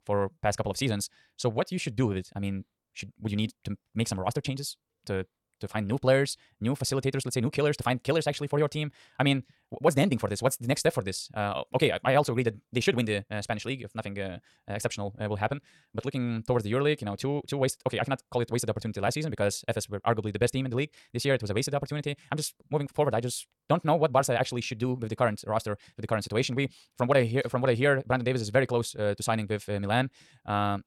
for past couple of seasons, so what you should do with it? I mean, should would you need to make some roster changes to to find new players new facilitators let's say new killers to find killers actually for your team i mean what's the ending for this what's the next step for this uh, okay I, I also agree that they should win the uh, spanish league if nothing uh, exceptional uh, will happen but looking towards the Euroleague, you know, two two wasted. Okay, I cannot call it wasted opportunity last season because FS were arguably the best team in the league. This year, it was a wasted opportunity. I'm just moving forward. I just don't know what Barca actually should do with the current roster, with the current situation. We, from what I hear, from what I hear, Brandon Davis is very close uh, to signing with uh, Milan. Um,